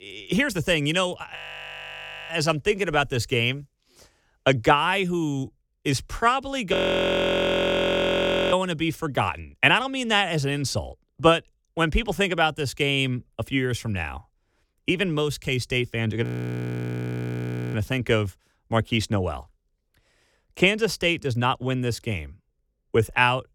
here's the thing, you know, as I'm thinking about this game, a guy who is probably going to be forgotten. And I don't mean that as an insult, but when people think about this game a few years from now, even most K-State fans are going to think of Marquise Noel. Kansas State does not win this game without